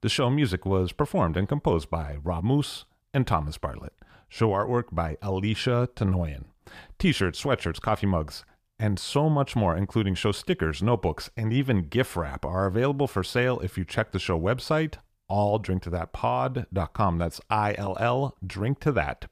The show music was performed and composed by Rob Moose and Thomas Bartlett. Show artwork by Alicia Tenoyan, T-shirts, sweatshirts, coffee mugs, and so much more, including show stickers, notebooks, and even gift wrap, are available for sale. If you check the show website, all That's I L L drink to that